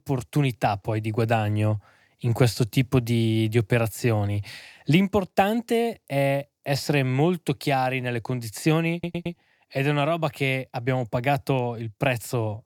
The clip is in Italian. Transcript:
poi di guadagno in questo tipo di, di operazioni l'importante è essere molto chiari nelle condizioni ed è una roba che abbiamo pagato il prezzo